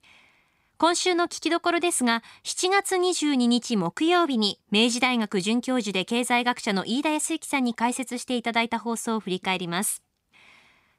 今週の聞きどころですが、7月22日木曜日に、明治大学准教授で経済学者の飯田康之さんに解説していただいた放送を振り返ります